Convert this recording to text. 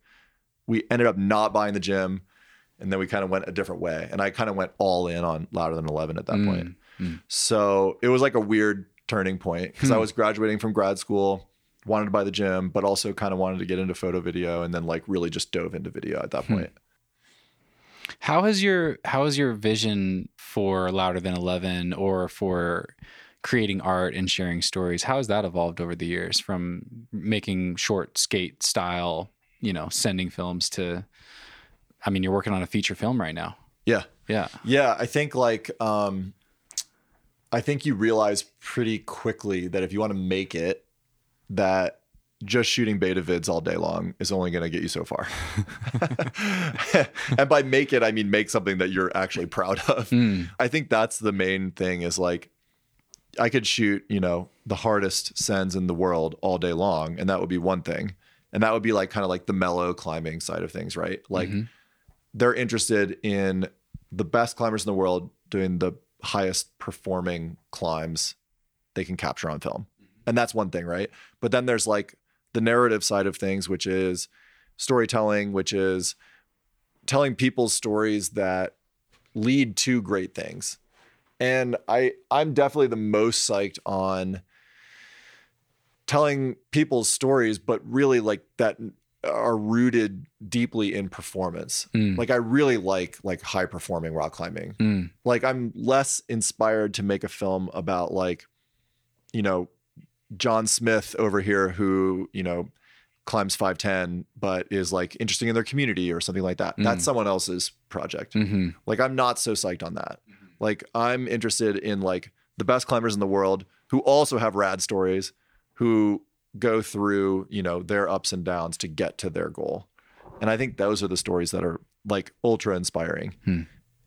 we ended up not buying the gym and then we kind of went a different way and i kind of went all in on louder than 11 at that mm. point mm. so it was like a weird turning point because hmm. i was graduating from grad school wanted to buy the gym but also kind of wanted to get into photo video and then like really just dove into video at that hmm. point how has your how is your vision for louder than eleven or for creating art and sharing stories? how has that evolved over the years from making short skate style you know sending films to i mean, you're working on a feature film right now yeah, yeah, yeah I think like um I think you realize pretty quickly that if you want to make it that just shooting beta vids all day long is only going to get you so far. and by make it, I mean make something that you're actually proud of. Mm. I think that's the main thing is like, I could shoot, you know, the hardest sends in the world all day long. And that would be one thing. And that would be like kind of like the mellow climbing side of things, right? Like mm-hmm. they're interested in the best climbers in the world doing the highest performing climbs they can capture on film. And that's one thing, right? But then there's like, the narrative side of things which is storytelling which is telling people's stories that lead to great things and I I'm definitely the most psyched on telling people's stories but really like that are rooted deeply in performance mm. like I really like like high performing rock climbing mm. like I'm less inspired to make a film about like you know, john smith over here who you know climbs 510 but is like interesting in their community or something like that mm-hmm. that's someone else's project mm-hmm. like i'm not so psyched on that mm-hmm. like i'm interested in like the best climbers in the world who also have rad stories who go through you know their ups and downs to get to their goal and i think those are the stories that are like ultra inspiring mm-hmm.